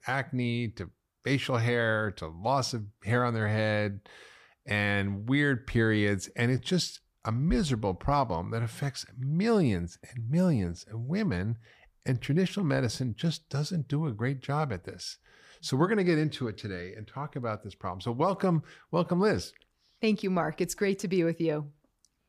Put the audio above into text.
acne to facial hair to loss of hair on their head and weird periods and it's just a miserable problem that affects millions and millions of women and traditional medicine just doesn't do a great job at this. So we're going to get into it today and talk about this problem. So welcome welcome Liz. Thank you Mark. It's great to be with you.